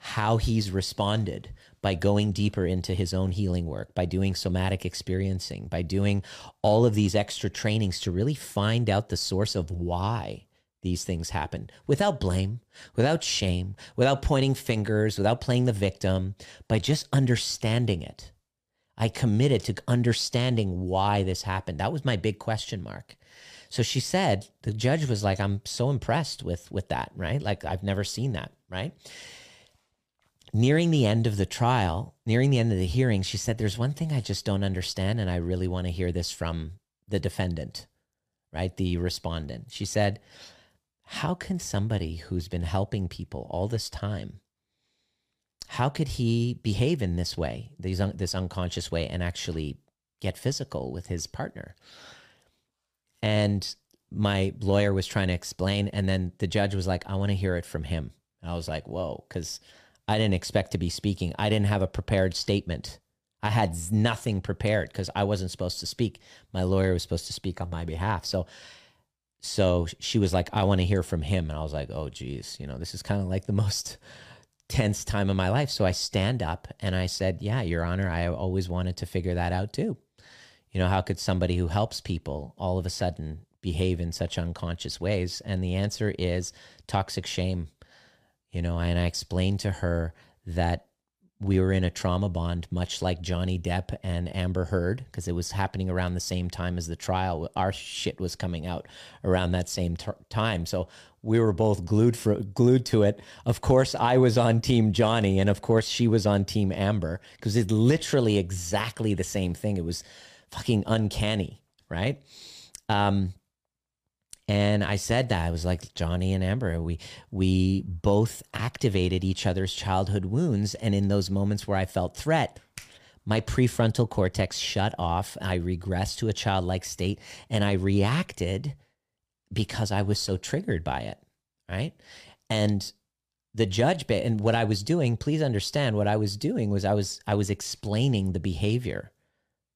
how he's responded by going deeper into his own healing work, by doing somatic experiencing, by doing all of these extra trainings to really find out the source of why these things happened, without blame, without shame, without pointing fingers, without playing the victim, by just understanding it. I committed to understanding why this happened. That was my big question mark so she said the judge was like i'm so impressed with, with that right like i've never seen that right nearing the end of the trial nearing the end of the hearing she said there's one thing i just don't understand and i really want to hear this from the defendant right the respondent she said how can somebody who's been helping people all this time how could he behave in this way this, un- this unconscious way and actually get physical with his partner and my lawyer was trying to explain, and then the judge was like, "I want to hear it from him." And I was like, "Whoa, because I didn't expect to be speaking. I didn't have a prepared statement. I had nothing prepared because I wasn't supposed to speak. My lawyer was supposed to speak on my behalf. So so she was like, "I want to hear from him." And I was like, "Oh geez, you know, this is kind of like the most tense time of my life." So I stand up and I said, "Yeah, your Honor, I always wanted to figure that out too." You know how could somebody who helps people all of a sudden behave in such unconscious ways and the answer is toxic shame. You know, and I explained to her that we were in a trauma bond much like Johnny Depp and Amber Heard because it was happening around the same time as the trial our shit was coming out around that same t- time. So, we were both glued for, glued to it. Of course, I was on team Johnny and of course she was on team Amber because it's literally exactly the same thing. It was Fucking uncanny, right? Um, and I said that I was like Johnny and Amber. We we both activated each other's childhood wounds. And in those moments where I felt threat, my prefrontal cortex shut off. I regressed to a childlike state and I reacted because I was so triggered by it. Right. And the judge bit and what I was doing, please understand, what I was doing was I was I was explaining the behavior.